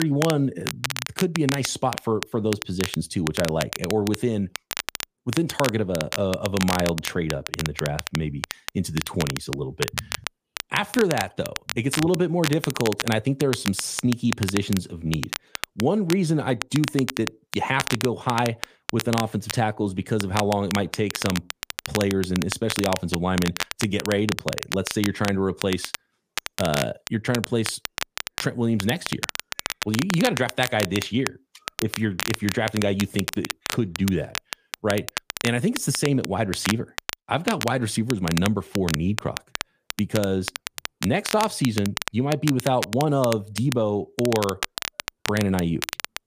one could be a nice spot for for those positions too, which I like, or within within target of a, a, of a mild trade up in the draft, maybe into the twenties a little bit. After that, though, it gets a little bit more difficult, and I think there are some sneaky positions of need. One reason I do think that. You have to go high with an offensive tackles because of how long it might take some players, and especially offensive linemen, to get ready to play. Let's say you're trying to replace, uh, you're trying to place Trent Williams next year. Well, you, you got to draft that guy this year if you're if you're drafting guy you think that could do that, right? And I think it's the same at wide receiver. I've got wide receivers my number four need croc because next off season you might be without one of Debo or Brandon Ayuk